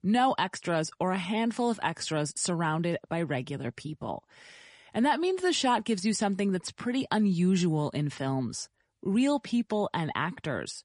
no extras or a handful of extras surrounded by regular people. And that means the shot gives you something that's pretty unusual in films real people and actors,